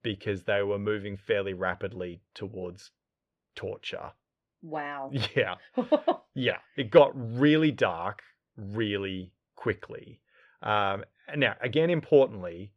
because they were moving fairly rapidly towards torture. Wow. Yeah. yeah. It got really dark really quickly. Um and now, again importantly,